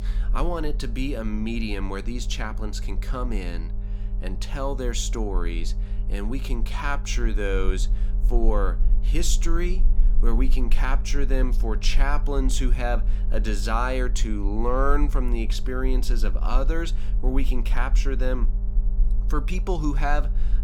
I want it to be a medium where these chaplains can come in and tell their stories, and we can capture those for history, where we can capture them for chaplains who have a desire to learn from the experiences of others, where we can capture them for people who have